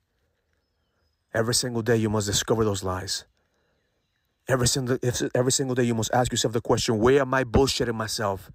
Every single day, you must discover those lies. Every single, every single day, you must ask yourself the question where am I bullshitting myself?